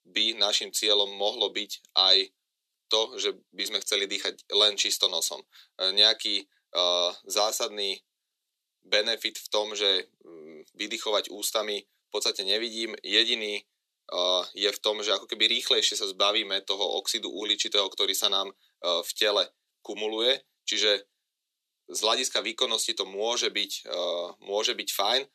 by našim cieľom mohlo byť aj to, že by sme chceli dýchať len čisto nosom. E, nejaký e, zásadný benefit v tom, že vydychovať ústami v podstate nevidím. Jediný e, je v tom, že ako keby rýchlejšie sa zbavíme toho oxidu uhličitého, ktorý sa nám e, v tele kumuluje. Čiže z hľadiska výkonnosti to môže byť, e, môže byť fajn,